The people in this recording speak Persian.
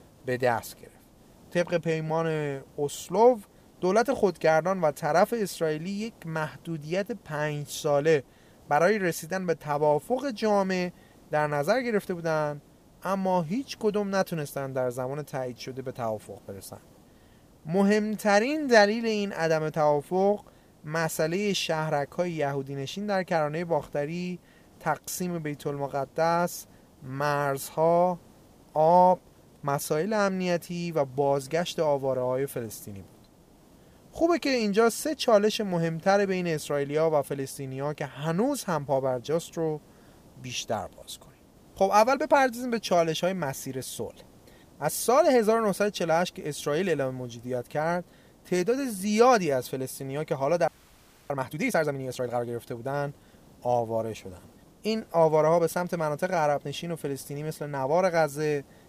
به دست گرفت طبق پیمان اسلو دولت خودگردان و طرف اسرائیلی یک محدودیت پنج ساله برای رسیدن به توافق جامع در نظر گرفته بودند، اما هیچ کدوم نتونستن در زمان تایید شده به توافق برسند. مهمترین دلیل این عدم توافق مسئله شهرک یهودی نشین در کرانه باختری تقسیم بیت المقدس مرزها آب مسائل امنیتی و بازگشت آواره های فلسطینی بود خوبه که اینجا سه چالش مهمتر بین اسرائیلیا و فلسطینیا که هنوز هم پا بر رو بیشتر باز کنیم خب اول بپردازیم به, به چالش های مسیر صلح از سال 1948 که اسرائیل اعلام موجودیت کرد تعداد زیادی از فلسطینیا که حالا در محدوده سرزمینی اسرائیل قرار گرفته بودند آواره شدند این آواره ها به سمت مناطق عرب نشین و فلسطینی مثل نوار غزه،